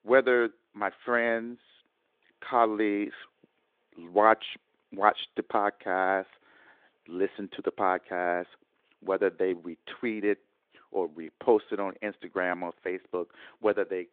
whether my friends colleagues watch watch the podcast listen to the podcast whether they retweet it or repost it on instagram or facebook whether they